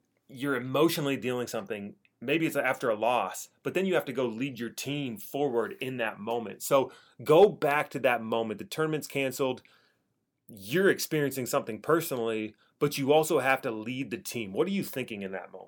you're emotionally dealing something maybe it's after a loss but then you have to go lead your team forward in that moment so go back to that moment the tournament's canceled you're experiencing something personally but you also have to lead the team what are you thinking in that